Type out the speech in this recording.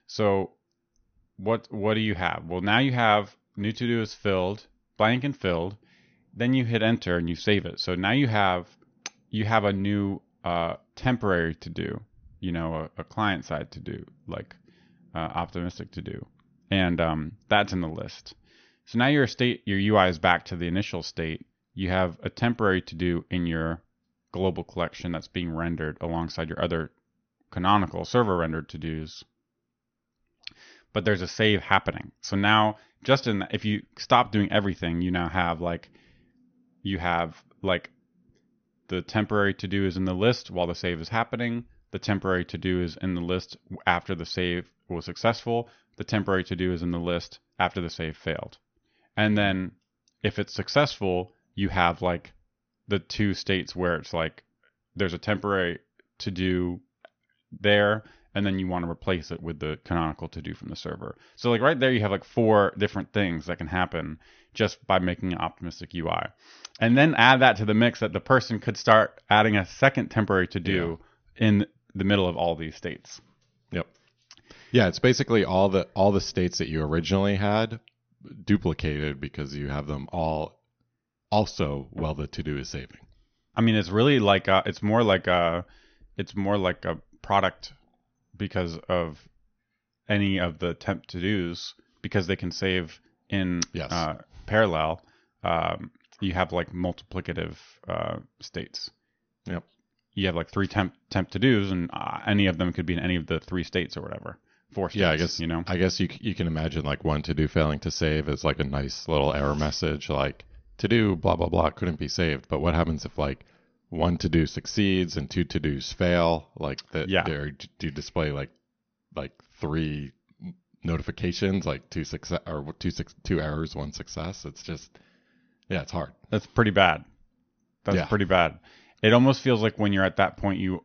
so what what do you have well now you have new to do is filled blank and filled then you hit enter and you save it so now you have you have a new uh, temporary to do you know a, a client side to do like, uh, optimistic to do, and um, that's in the list. So now your state, your UI is back to the initial state. You have a temporary to do in your global collection that's being rendered alongside your other canonical server-rendered to dos. But there's a save happening. So now, just in, the, if you stop doing everything, you now have like, you have like, the temporary to do is in the list while the save is happening. The temporary to do is in the list after the save was successful. The temporary to do is in the list after the save failed. And then if it's successful, you have like the two states where it's like there's a temporary to do there, and then you want to replace it with the canonical to do from the server. So, like right there, you have like four different things that can happen just by making an optimistic UI. And then add that to the mix that the person could start adding a second temporary to do yeah. in. The middle of all these states, yep, yeah, it's basically all the all the states that you originally had duplicated because you have them all. Also, while the to do is saving, I mean, it's really like it's more like a, it's more like a product because of any of the temp to dos because they can save in uh, parallel. Um, You have like multiplicative uh, states, yep. You have like three temp temp to dos, and uh, any of them could be in any of the three states or whatever. Four states. Yeah, I guess you know. I guess you you can imagine like one to do failing to save is like a nice little error message, like to do blah blah blah couldn't be saved. But what happens if like one to do succeeds and two to dos fail? Like that yeah. they do display like like three notifications, like two success or two six two errors, one success. It's just yeah, it's hard. That's pretty bad. That's yeah. pretty bad. It almost feels like when you're at that point you